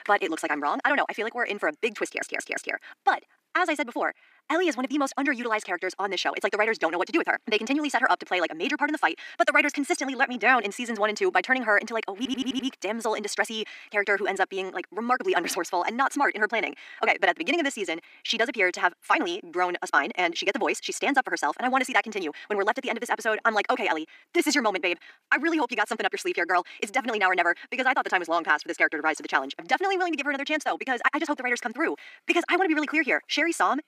but it looks like I'm wrong. I don't know. I feel like we're in for a big twist here. But as I said before, Ellie is one of the most underutilized characters on this show. It's like the writers don't know what to do with her. They continually set her up to play like a major part in the fight, but the writers consistently let me down in seasons 1 and 2 by turning her into like a weak damsel in distressy character who ends up being like remarkably unresourceful and not smart in her planning. Okay, but at the beginning of this season, she does appear to have finally grown a spine and she gets a voice. She stands up for herself, and I want to see that continue. When we're left at the end of this episode, I'm like, okay, Ellie, this is your moment, babe. I really hope you got something up your sleeve here, girl. It's definitely now or never, because I thought the time was long past for this character to rise to the challenge. I'm definitely willing to give her another chance, though, because I, I just hope the writers come through. Because I want to be really clear here Sherry Somm